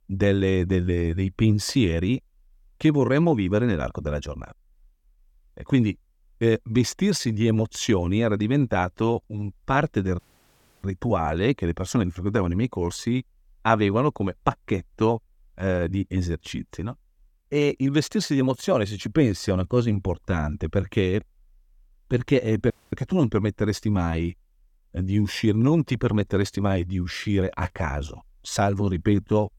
delle, delle, dei pensieri che vorremmo vivere nell'arco della giornata. E quindi, eh, vestirsi di emozioni era diventato un parte del rituale che le persone che frequentavano i miei corsi avevano come pacchetto eh, di esercizi. No? E il vestirsi di emozioni, se ci pensi, è una cosa importante perché, perché, eh, perché tu non permetteresti mai di uscire non ti permetteresti mai di uscire a caso salvo, ripeto,